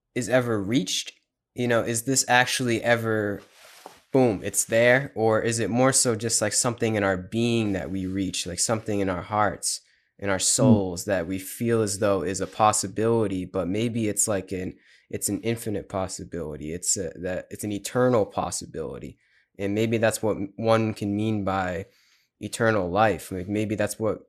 is ever reached? You know, is this actually ever, boom, it's there, or is it more so just like something in our being that we reach, like something in our hearts, in our souls mm. that we feel as though is a possibility, but maybe it's like an it's an infinite possibility. It's a, that it's an eternal possibility. And maybe that's what one can mean by eternal life. Like maybe that's what